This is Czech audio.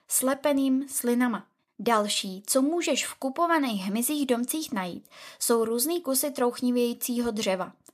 slepeným slinama. Další, co můžeš v kupovaných hmyzích domcích najít, jsou různý kusy trouchnivějícího dřeva.